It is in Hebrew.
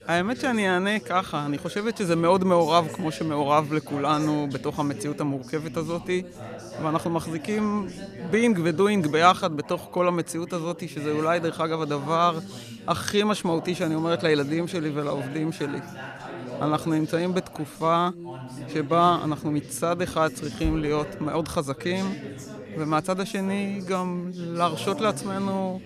האמת שאני אענה ככה, אני חושבת שזה מאוד מעורב כמו שמעורב לכולנו בתוך המציאות המורכבת הזאת, ואנחנו מחזיקים בינג ודוינג ביחד בתוך כל המציאות הזאת, שזה אולי, דרך אגב, הדבר הכי משמעותי שאני אומרת לילדים שלי ולעובדים שלי. אנחנו נמצאים בתקופה... שבה אנחנו מצד אחד צריכים להיות מאוד חזקים, ומהצד השני גם להרשות לעצמנו